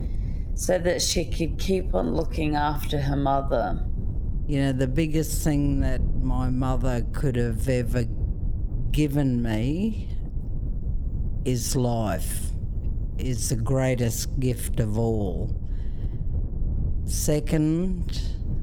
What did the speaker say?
So that she could keep on looking after her mother. You know, the biggest thing that my mother could have ever given me is life, is the greatest gift of all. Second